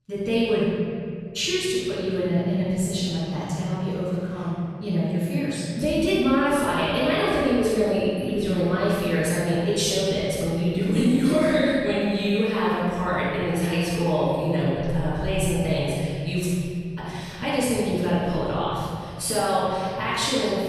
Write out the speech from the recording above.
that they would choose to put you in a, in a position like that to help you overcome, you know, your fears. They did modify it, and I don't think it was really, it was really my fears. I mean, it's showbiz. When you, do, when, you're, when you have a part in these high school, you know, uh, plays and things, you've, I just think you've got to pull it off. So, actually, in